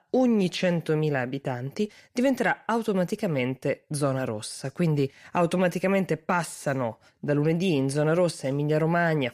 ogni 100.000 abitanti diventerà automaticamente zona rossa. Quindi, automaticamente passano da lunedì in zona rossa Emilia-Romagna,